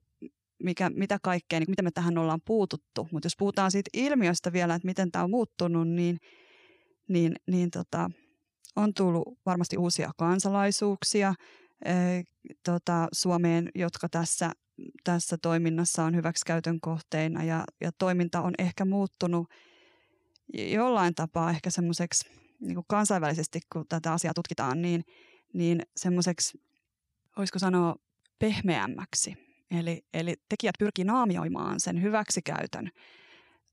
mikä, mitä kaikkea, niin kuin, miten me tähän ollaan puututtu. Mutta jos puhutaan siitä ilmiöstä vielä, että miten tämä on muuttunut, niin, niin, niin tota, on tullut varmasti uusia kansalaisuuksia ää, tota, Suomeen, jotka tässä tässä toiminnassa on hyväksikäytön kohteina ja, ja toiminta on ehkä muuttunut jollain tapaa ehkä semmoiseksi niin kansainvälisesti, kun tätä asiaa tutkitaan, niin, niin semmoiseksi, voisiko sanoa pehmeämmäksi. Eli, eli tekijät pyrkii naamioimaan sen hyväksikäytön